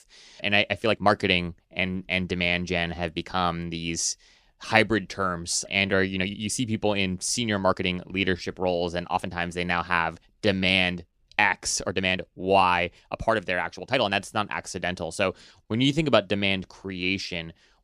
And I, I feel like marketing and, and demand gen have become these hybrid terms and are you know you, you see people in senior marketing leadership roles and oftentimes they now have demand x or demand y a part of their actual title and that's not accidental. So when you think about demand creation,